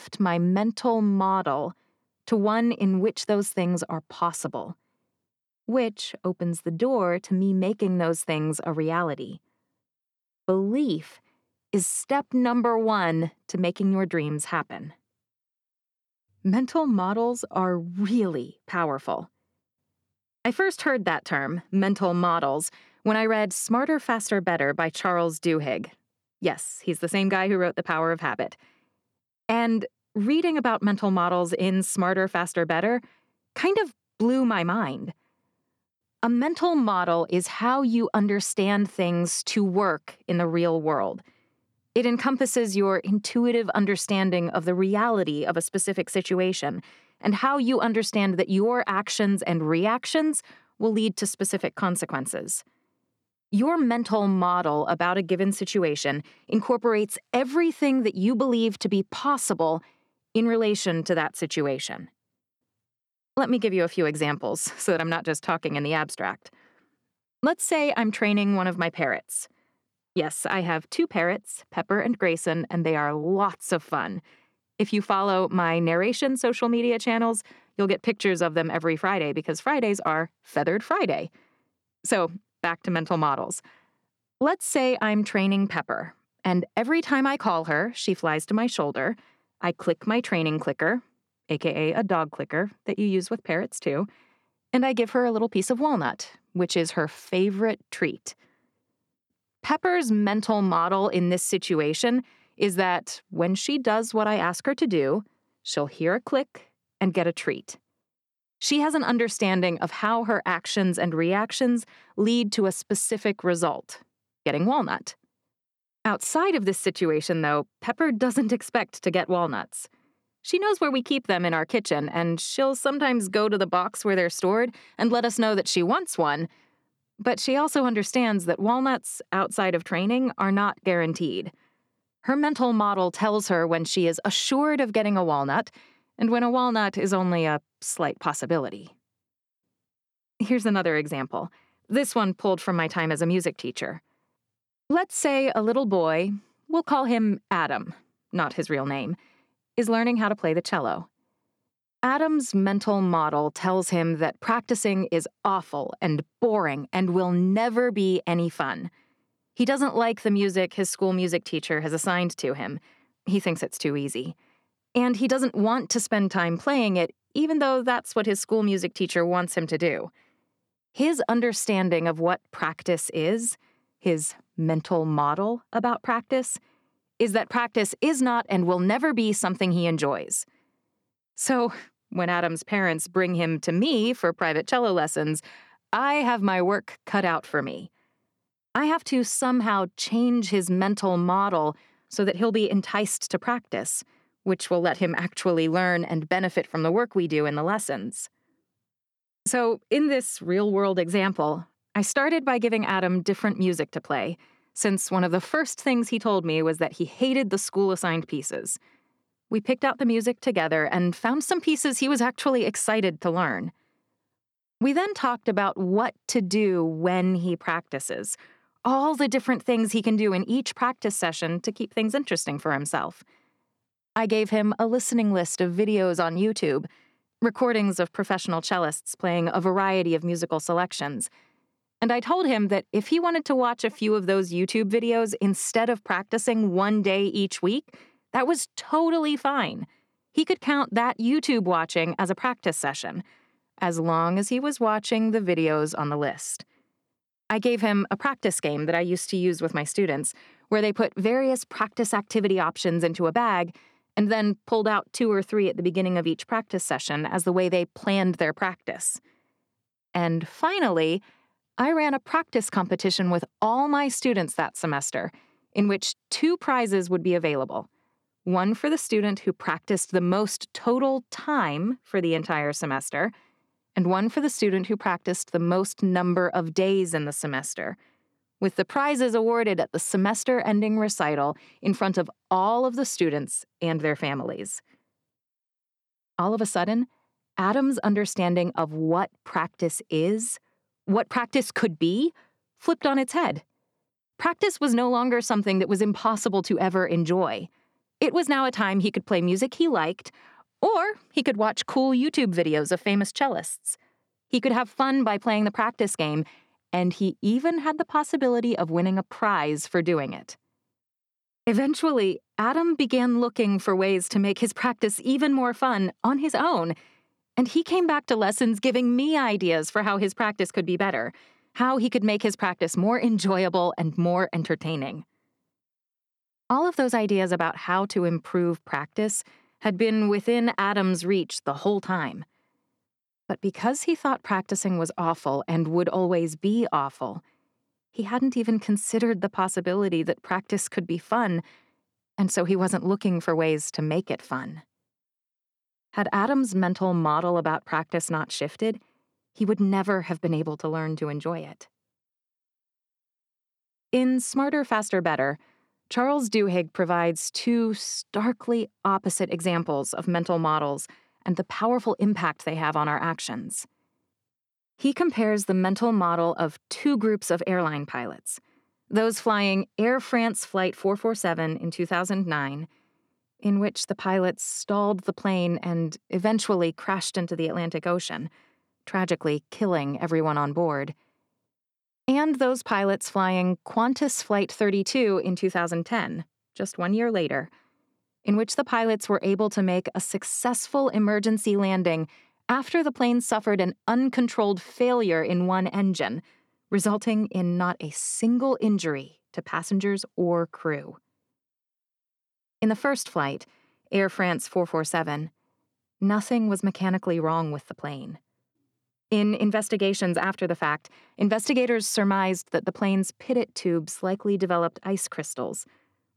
my mental model to one in which those things are possible, which opens the door to me making those things a reality. Belief. Is step number one to making your dreams happen. Mental models are really powerful. I first heard that term, mental models, when I read Smarter, Faster, Better by Charles Duhigg. Yes, he's the same guy who wrote The Power of Habit. And reading about mental models in Smarter, Faster, Better kind of blew my mind. A mental model is how you understand things to work in the real world. It encompasses your intuitive understanding of the reality of a specific situation and how you understand that your actions and reactions will lead to specific consequences. Your mental model about a given situation incorporates everything that you believe to be possible in relation to that situation. Let me give you a few examples so that I'm not just talking in the abstract. Let's say I'm training one of my parrots. Yes, I have two parrots, Pepper and Grayson, and they are lots of fun. If you follow my narration social media channels, you'll get pictures of them every Friday because Fridays are Feathered Friday. So back to mental models. Let's say I'm training Pepper, and every time I call her, she flies to my shoulder. I click my training clicker, aka a dog clicker that you use with parrots too, and I give her a little piece of walnut, which is her favorite treat. Pepper's mental model in this situation is that when she does what I ask her to do, she'll hear a click and get a treat. She has an understanding of how her actions and reactions lead to a specific result getting walnut. Outside of this situation, though, Pepper doesn't expect to get walnuts. She knows where we keep them in our kitchen, and she'll sometimes go to the box where they're stored and let us know that she wants one. But she also understands that walnuts outside of training are not guaranteed. Her mental model tells her when she is assured of getting a walnut and when a walnut is only a slight possibility. Here's another example. This one pulled from my time as a music teacher. Let's say a little boy, we'll call him Adam, not his real name, is learning how to play the cello. Adam's mental model tells him that practicing is awful and boring and will never be any fun. He doesn't like the music his school music teacher has assigned to him. He thinks it's too easy. And he doesn't want to spend time playing it, even though that's what his school music teacher wants him to do. His understanding of what practice is, his mental model about practice, is that practice is not and will never be something he enjoys. So, when Adam's parents bring him to me for private cello lessons, I have my work cut out for me. I have to somehow change his mental model so that he'll be enticed to practice, which will let him actually learn and benefit from the work we do in the lessons. So, in this real world example, I started by giving Adam different music to play, since one of the first things he told me was that he hated the school assigned pieces. We picked out the music together and found some pieces he was actually excited to learn. We then talked about what to do when he practices, all the different things he can do in each practice session to keep things interesting for himself. I gave him a listening list of videos on YouTube, recordings of professional cellists playing a variety of musical selections, and I told him that if he wanted to watch a few of those YouTube videos instead of practicing one day each week, that was totally fine. He could count that YouTube watching as a practice session, as long as he was watching the videos on the list. I gave him a practice game that I used to use with my students, where they put various practice activity options into a bag and then pulled out two or three at the beginning of each practice session as the way they planned their practice. And finally, I ran a practice competition with all my students that semester, in which two prizes would be available. One for the student who practiced the most total time for the entire semester, and one for the student who practiced the most number of days in the semester, with the prizes awarded at the semester ending recital in front of all of the students and their families. All of a sudden, Adam's understanding of what practice is, what practice could be, flipped on its head. Practice was no longer something that was impossible to ever enjoy. It was now a time he could play music he liked, or he could watch cool YouTube videos of famous cellists. He could have fun by playing the practice game, and he even had the possibility of winning a prize for doing it. Eventually, Adam began looking for ways to make his practice even more fun on his own, and he came back to lessons giving me ideas for how his practice could be better, how he could make his practice more enjoyable and more entertaining. All of those ideas about how to improve practice had been within Adam's reach the whole time. But because he thought practicing was awful and would always be awful, he hadn't even considered the possibility that practice could be fun, and so he wasn't looking for ways to make it fun. Had Adam's mental model about practice not shifted, he would never have been able to learn to enjoy it. In Smarter, Faster, Better, Charles Duhigg provides two starkly opposite examples of mental models and the powerful impact they have on our actions. He compares the mental model of two groups of airline pilots those flying Air France Flight 447 in 2009, in which the pilots stalled the plane and eventually crashed into the Atlantic Ocean, tragically killing everyone on board. And those pilots flying Qantas Flight 32 in 2010, just one year later, in which the pilots were able to make a successful emergency landing after the plane suffered an uncontrolled failure in one engine, resulting in not a single injury to passengers or crew. In the first flight, Air France 447, nothing was mechanically wrong with the plane. In investigations after the fact, investigators surmised that the plane's pitot tubes likely developed ice crystals,